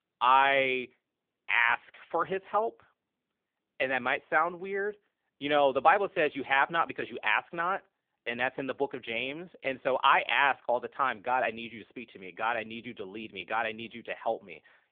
I ask for His help, and that might sound weird. You know, the Bible says you have not because you ask not. And that's in the book of James. And so I ask all the time God, I need you to speak to me. God, I need you to lead me. God, I need you to help me.